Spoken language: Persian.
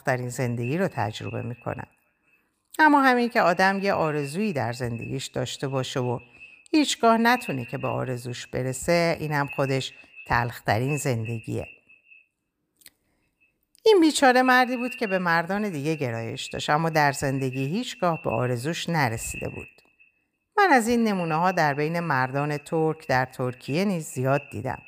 در این زندگی رو تجربه میکنن اما همین که آدم یه آرزویی در زندگیش داشته باشه و هیچگاه نتونه که به آرزوش برسه اینم خودش تلخ در این زندگیه این بیچاره مردی بود که به مردان دیگه گرایش داشت اما در زندگی هیچگاه به آرزوش نرسیده بود من از این نمونه ها در بین مردان ترک در ترکیه نیز زیاد دیدم